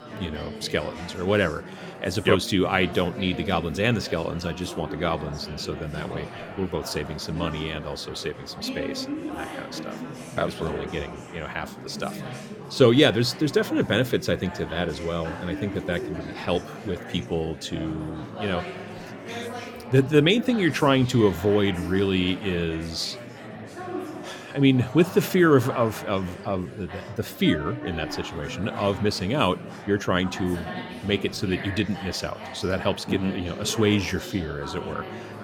you know, skeletons or whatever, as opposed yep. to, I don't need the goblins and the skeletons. I just want the goblins. And so then that way we're both saving some money and also saving some space and, and that kind of stuff. Absolutely. Because We're only getting, you know, half of the stuff. So yeah, there's, there's definite benefits, I think, to that as well. And I think that that can really help with people to, you know, the the main thing you're trying to avoid really is. I mean, with the fear of of of, of the, the fear in that situation of missing out, you're trying to make it so that you didn't miss out, so that helps get mm-hmm. you know assuage your fear, as it were.